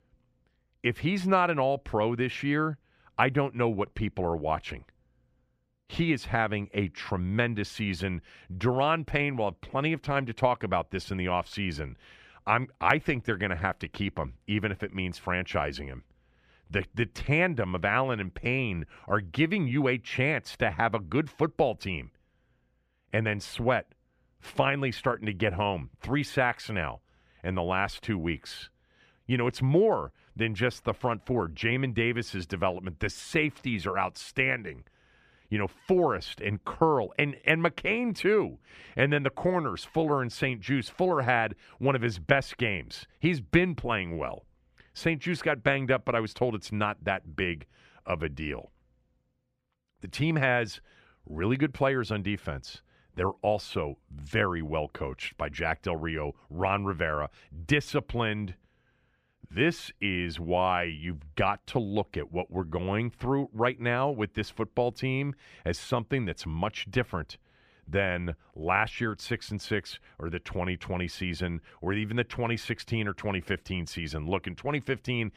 If he's not an all pro this year, I don't know what people are watching. He is having a tremendous season. Duron Payne will have plenty of time to talk about this in the off season. I'm, I think they're going to have to keep him, even if it means franchising him. The, the tandem of Allen and Payne are giving you a chance to have a good football team. And then Sweat finally starting to get home. Three sacks now in the last two weeks. You know, it's more than just the front four. Jamin Davis's development, the safeties are outstanding. You know, Forrest and Curl and, and McCain, too. And then the corners, Fuller and St. Juice. Fuller had one of his best games. He's been playing well. St. Juice got banged up, but I was told it's not that big of a deal. The team has really good players on defense. They're also very well coached by Jack Del Rio, Ron Rivera, disciplined this is why you've got to look at what we're going through right now with this football team as something that's much different than last year at six and six or the 2020 season or even the 2016 or 2015 season look in 2015